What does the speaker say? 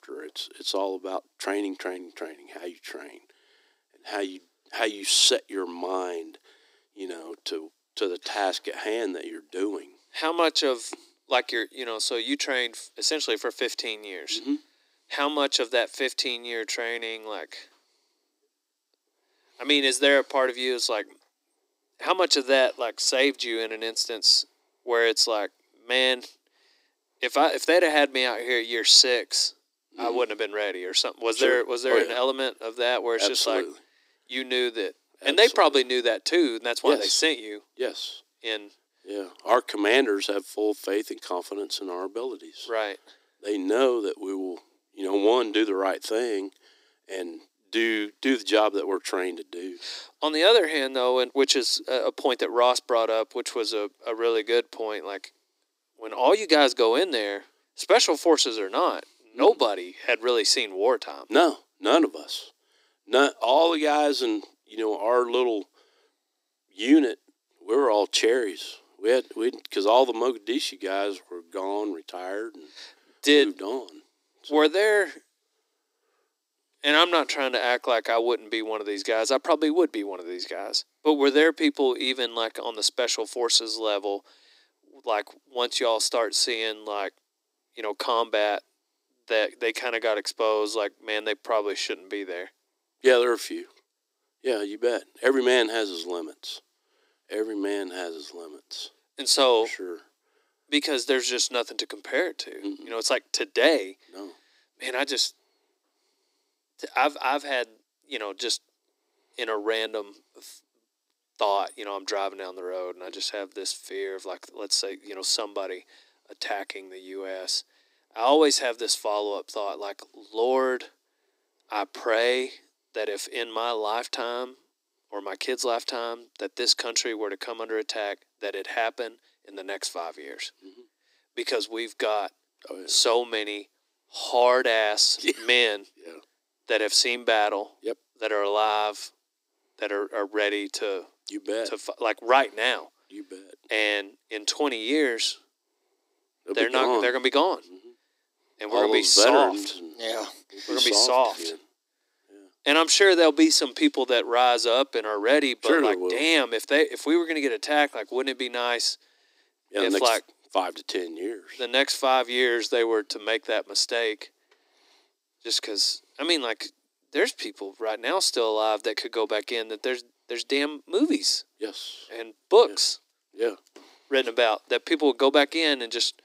It's, it's all about training, training, training, how you train. How you how you set your mind, you know, to to the task at hand that you're doing. How much of like you're you know, so you trained essentially for fifteen years. Mm-hmm. How much of that fifteen year training like I mean, is there a part of you is like how much of that like saved you in an instance where it's like, Man, if I if they'd have had me out here at year six, mm-hmm. I wouldn't have been ready or something. Was sure. there was there oh, yeah. an element of that where it's Absolutely. just like you knew that, Absolutely. and they probably knew that too, and that's why yes. they sent you. Yes, and yeah, our commanders have full faith and confidence in our abilities. Right, they know that we will, you know, mm-hmm. one do the right thing, and do do the job that we're trained to do. On the other hand, though, and which is a point that Ross brought up, which was a, a really good point, like when all you guys go in there, special forces or not, mm-hmm. nobody had really seen wartime. No, none of us. Not all the guys in you know our little unit, we were all cherries. We had, we because all the Mogadishu guys were gone, retired and Did, moved on. So, were there? And I'm not trying to act like I wouldn't be one of these guys. I probably would be one of these guys. But were there people even like on the special forces level? Like once y'all start seeing like you know combat that they kind of got exposed. Like man, they probably shouldn't be there. Yeah, there are a few. Yeah, you bet. Every man has his limits. Every man has his limits. And so for sure. Because there's just nothing to compare it to. Mm-mm. You know, it's like today. No. Man, I just I've I've had, you know, just in a random thought, you know, I'm driving down the road and I just have this fear of like let's say, you know, somebody attacking the US. I always have this follow up thought, like, Lord, I pray that if in my lifetime or my kids' lifetime that this country were to come under attack, that it happen in the next five years, mm-hmm. because we've got oh, yeah. so many hard-ass yeah. men yeah. that have seen battle yep. that are alive, that are, are ready to you bet. To, like right now, you bet. And in twenty years, They'll they're not—they're going to be gone, mm-hmm. and we're going to be, yeah. be, be soft. Yeah, we're going to be soft. Again. Yeah. And I'm sure there'll be some people that rise up and are ready. But sure like, will. damn, if they if we were going to get attacked, like, wouldn't it be nice? Yeah, the if, next like five to ten years. The next five years, they were to make that mistake, just because. I mean, like, there's people right now still alive that could go back in. That there's there's damn movies, yes, and books, yeah, yeah. written about that people would go back in and just.